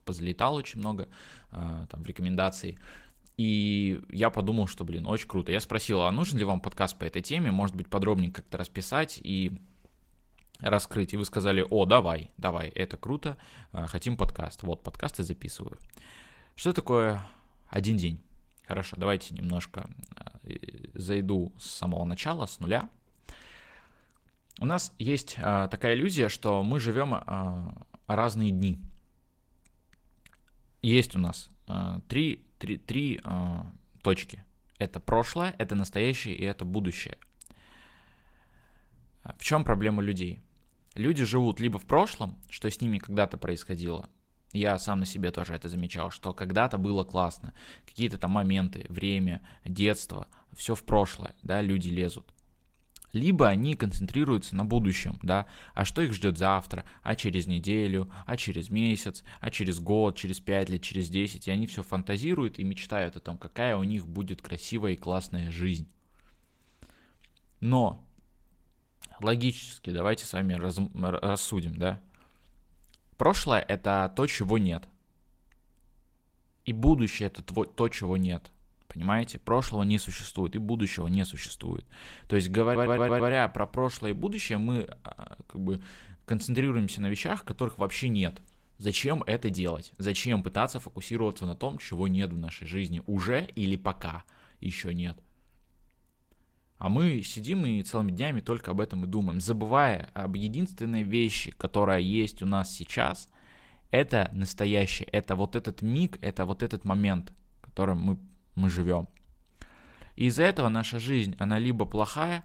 позалетал очень много, там, в рекомендации. И я подумал, что, блин, очень круто. Я спросил, а нужен ли вам подкаст по этой теме, может быть, подробнее как-то расписать и Раскрыть. И вы сказали: О, давай, давай, это круто. Хотим подкаст. Вот подкасты записываю. Что такое один день? Хорошо, давайте немножко зайду с самого начала, с нуля. У нас есть такая иллюзия, что мы живем разные дни. Есть у нас три, три, три точки: это прошлое, это настоящее и это будущее. В чем проблема людей? Люди живут либо в прошлом, что с ними когда-то происходило, я сам на себе тоже это замечал, что когда-то было классно, какие-то там моменты, время, детство, все в прошлое, да, люди лезут. Либо они концентрируются на будущем, да, а что их ждет завтра, а через неделю, а через месяц, а через год, через пять лет, через десять, и они все фантазируют и мечтают о том, какая у них будет красивая и классная жизнь. Но Логически, давайте с вами раз, рассудим, да, прошлое это то, чего нет, и будущее это твой, то, чего нет, понимаете, прошлого не существует и будущего не существует, то есть говоря про прошлое и будущее, мы как бы, концентрируемся на вещах, которых вообще нет, зачем это делать, зачем пытаться фокусироваться на том, чего нет в нашей жизни, уже или пока еще нет. А мы сидим и целыми днями только об этом и думаем, забывая об единственной вещи, которая есть у нас сейчас, это настоящее, это вот этот миг, это вот этот момент, в котором мы, мы живем. И из-за этого наша жизнь, она либо плохая